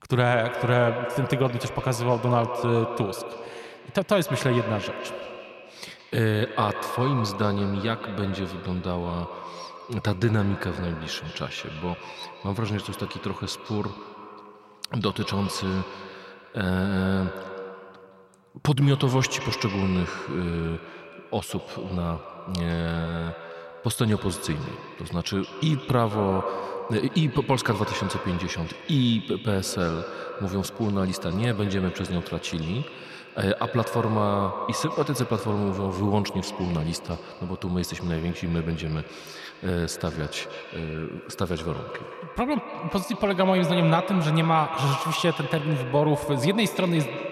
które, które w tym tygodniu też pokazywał Donald Tusk. I to, to jest, myślę, jedna rzecz. A Twoim zdaniem, jak będzie wyglądała ta dynamika w najbliższym czasie? Bo mam wrażenie, że to jest taki trochę spór dotyczący. E, podmiotowości poszczególnych e, osób na e, postawie opozycyjnej. To znaczy, i prawo, i Polska 2050, i PSL mówią wspólna lista, nie będziemy przez nią tracili, a platforma i sympatycy platformy mówią wyłącznie wspólna lista, no bo tu my jesteśmy najwięksi my będziemy stawiać, stawiać warunki. Problem pozycji polega, moim zdaniem, na tym, że nie ma, że rzeczywiście ten termin wyborów, z jednej strony jest